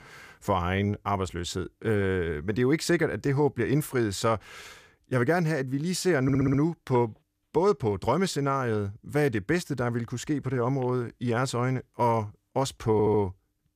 for egen arbejdsløshed. Øh, men det er jo ikke sikkert, at det håb bliver indfriet, så jeg vil gerne have, at vi lige ser nu på. Både på drømmescenariet, hvad er det bedste, der vil kunne ske på det område i jeres øjne, og også på